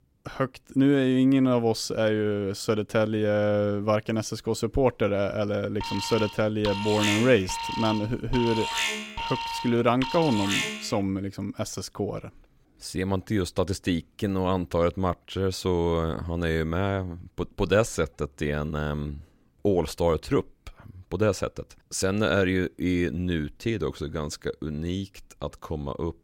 Högt, nu är ju ingen av oss är ju Södertälje, varken SSK-supporter eller liksom Södertälje Born and Raised. Men hur högt skulle du ranka honom som liksom ssk Ser man till just statistiken och antalet matcher så han är ju med på, på det sättet i en All-Star-trupp. På det sättet. Sen är det ju i nutid också ganska unikt att komma upp